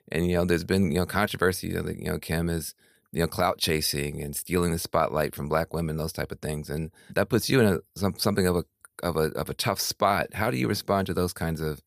and you know, there's been you know controversy. You know, that, you know, Kim is you know clout chasing and stealing the spotlight from Black women, those type of things, and that puts you in a, some, something of a of a, of a tough spot. How do you respond to those kinds of